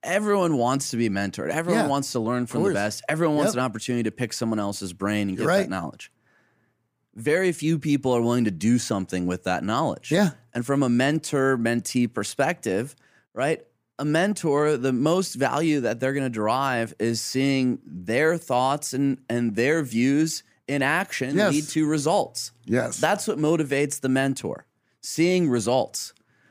everyone wants to be mentored everyone yeah, wants to learn from the best everyone yep. wants an opportunity to pick someone else's brain and You're get right. that knowledge very few people are willing to do something with that knowledge yeah. and from a mentor mentee perspective right a mentor the most value that they're going to derive is seeing their thoughts and, and their views in action yes. lead to results yes that's what motivates the mentor seeing results